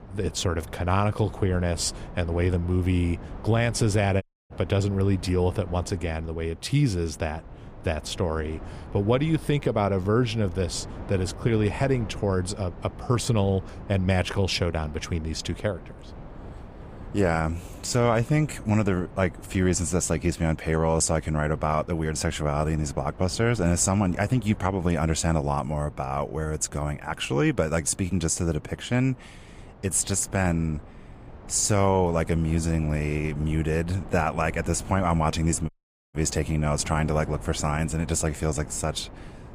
that sort of canonical queerness and the way the movie glances at it, but doesn't really deal with it once again, the way it teases that, that story. But what do you think about a version of this that is clearly heading towards a, a personal and magical showdown between these two characters? Yeah, so I think one of the like few reasons this like keeps me on payroll is so I can write about the weird sexuality in these blockbusters. And as someone, I think you probably understand a lot more about where it's going, actually. But like speaking just to the depiction, it's just been so like amusingly muted that like at this point I'm watching these movies, taking notes, trying to like look for signs, and it just like feels like such